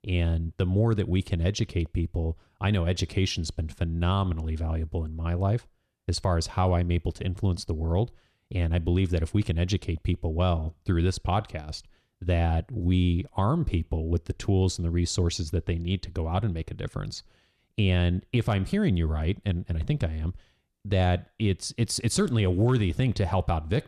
and the more that we can educate people, I know education's been phenomenally valuable in my life as far as how I'm able to influence the world. And I believe that if we can educate people well through this podcast that we arm people with the tools and the resources that they need to go out and make a difference. And if I'm hearing you right and, and I think I am, that it's, it's it's certainly a worthy thing to help out